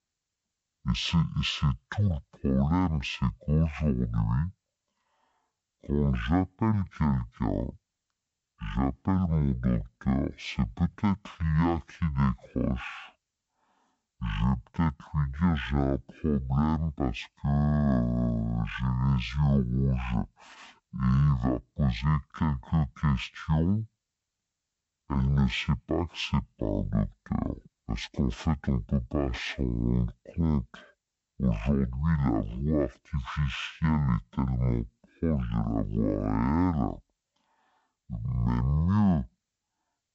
Et c'est, et c'est tout le problème, c'est qu'aujourd'hui, quand j'appelle quelqu'un, j'appelle mon docteur, c'est peut-être l'IA qui décroche je vais peut-être lui dire, j'ai un problème parce que euh, j'ai les yeux rouges. Et il va poser quelques questions. Elle ne sait pas que ce n'est pas un docteur. Parce qu'en fait, on ne peut pas s'en rendre compte. Aujourd'hui, la voix artificielle est tellement proche de la voix réelle. Même mieux,